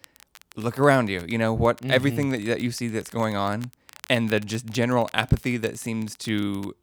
look around you you know what mm-hmm. everything that, that you see that's going on and the just general apathy that seems to